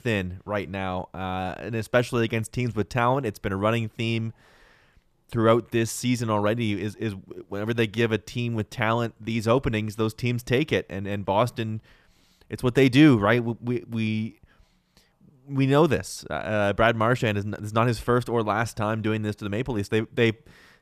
right now, uh, and especially against teams with talent. It's been a running theme throughout this season already. Is is whenever they give a team with talent these openings, those teams take it, and and Boston, it's what they do, right? We we we know this. Uh, Brad Marchand is not, it's not his first or last time doing this to the Maple Leafs. They they